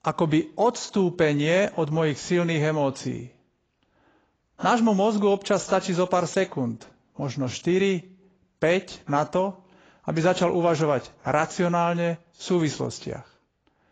Akoby odstúpenie od mojich silných emócií. Nášmu mozgu občas stačí zo pár sekúnd, možno 4-5, na to, aby začal uvažovať racionálne v súvislostiach.